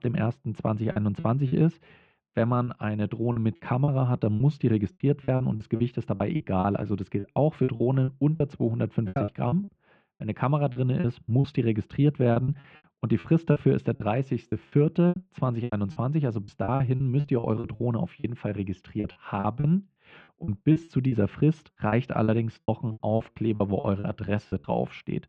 dem 1.2021 ist, wenn man eine Drohne mit Kamera hat, dann muss die registriert werden und das Gewicht ist dabei egal. Also, das gilt auch für Drohnen unter 250 ja. Gramm. Wenn eine Kamera drin ist, muss die registriert werden. Und die Frist dafür ist der 30.04.2021. Also bis dahin müsst ihr eure Drohne auf jeden Fall registriert haben. Und bis zu dieser Frist reicht allerdings noch ein Aufkleber, wo eure Adresse draufsteht.